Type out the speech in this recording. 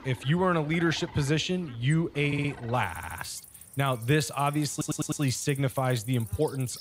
if you were in a leadership position, you ate last. Now, this obviously signifies the importance